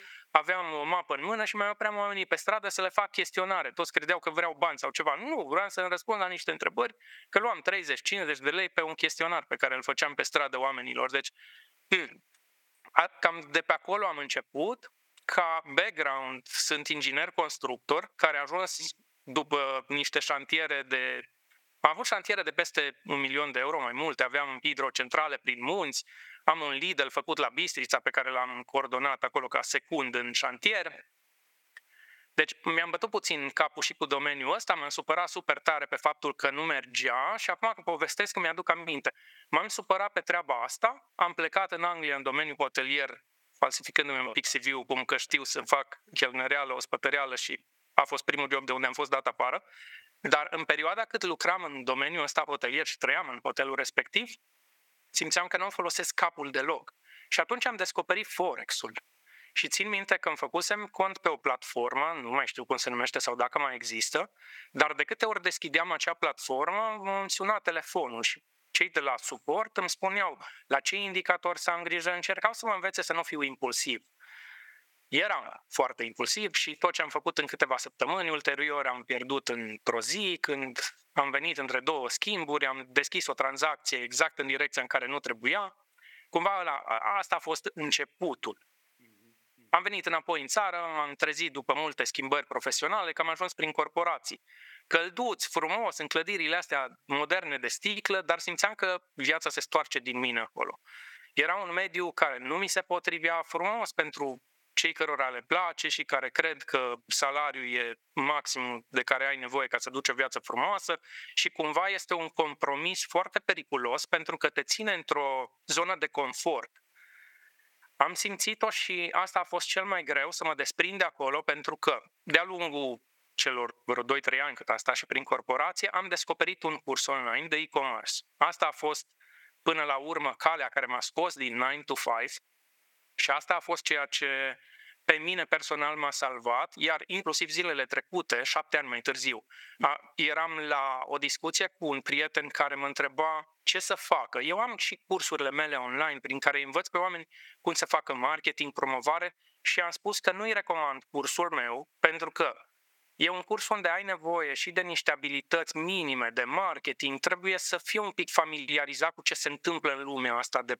aveam o mapă în mână și mai opream oamenii pe stradă să le fac chestionare. Toți credeau că vreau bani sau ceva. Nu, vreau să-mi răspund la niște întrebări că luam 30-50 de lei pe un chestionar pe care îl făceam pe stradă oamenilor. Deci, cam de pe acolo am început, ca background sunt inginer constructor care a ajuns după niște șantiere de... Am avut șantiere de peste un milion de euro mai multe, aveam hidrocentrale prin munți, am un Lidl făcut la Bistrița pe care l-am coordonat acolo ca secund în șantier. Deci mi-am bătut puțin capul și cu domeniul ăsta, m-am supărat super tare pe faptul că nu mergea și acum că povestesc că mi-aduc aminte. M-am supărat pe treaba asta, am plecat în Anglia, în domeniul hotelier, falsificându-mi CV-ul, cum că știu să fac chelnăreală, reală, o spătăreală și a fost primul job de unde am fost dat apară. Dar în perioada cât lucram în domeniul ăsta hotelier și trăiam în hotelul respectiv, simțeam că nu-mi folosesc capul deloc. Și atunci am descoperit Forex-ul. Și țin minte că îmi făcusem cont pe o platformă, nu mai știu cum se numește sau dacă mai există, dar de câte ori deschideam acea platformă, îmi suna telefonul și. Cei de la suport îmi spuneau la ce indicator să am grijă, încercau să mă învețe să nu fiu impulsiv. Eram foarte impulsiv și tot ce am făcut în câteva săptămâni ulterior am pierdut în o zi, când am venit între două schimburi, am deschis o tranzacție exact în direcția în care nu trebuia. Cumva ăla, asta a fost începutul. Am venit înapoi în țară, am trezit după multe schimbări profesionale, că am ajuns prin corporații călduți, frumos, în clădirile astea moderne de sticlă, dar simțeam că viața se stoarce din mine acolo. Era un mediu care nu mi se potrivea frumos pentru cei cărora le place și care cred că salariul e maximul de care ai nevoie ca să duci o viață frumoasă și cumva este un compromis foarte periculos pentru că te ține într-o zonă de confort. Am simțit-o și asta a fost cel mai greu să mă desprind de acolo pentru că de-a lungul celor vreo 2-3 ani cât a stat și prin corporație, am descoperit un curs online de e-commerce. Asta a fost până la urmă calea care m-a scos din 9 to 5 și asta a fost ceea ce pe mine personal m-a salvat, iar inclusiv zilele trecute, șapte ani mai târziu, a, eram la o discuție cu un prieten care mă întreba ce să facă. Eu am și cursurile mele online prin care învăț pe oameni cum să facă marketing, promovare și am spus că nu-i recomand cursul meu pentru că E un curs unde ai nevoie și de niște abilități minime de marketing, trebuie să fii un pic familiarizat cu ce se întâmplă în lumea asta de